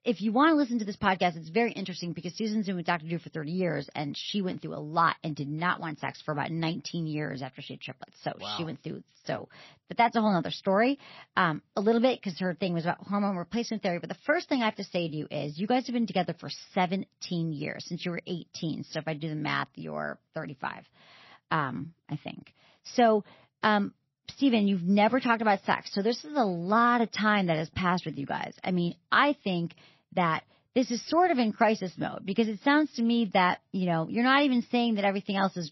if you want to listen to this podcast it's very interesting because Susan's been with Dr. Drew for 30 years and she went through a lot and did not want sex for about 19 years after she had triplets so wow. she went through so but that's a whole nother story um a little bit cuz her thing was about hormone replacement therapy but the first thing I have to say to you is you guys have been together for 17 years since you were 18 so if I do the math you're 35 um I think so um Steven you've never talked about sex so this is a lot of time that has passed with you guys I mean I think that this is sort of in crisis mode because it sounds to me that you know you're not even saying that everything else is